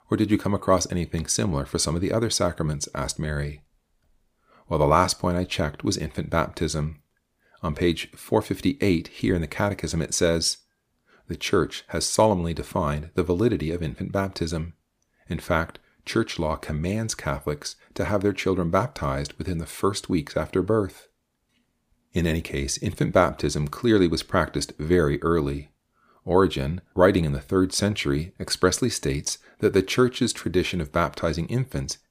Or did you come across anything similar for some of the other sacraments? asked Mary. Well, the last point I checked was infant baptism. On page 458 here in the Catechism, it says The Church has solemnly defined the validity of infant baptism. In fact, Church law commands Catholics to have their children baptized within the first weeks after birth. In any case, infant baptism clearly was practiced very early. Origen, writing in the third century, expressly states that the Church's tradition of baptizing infants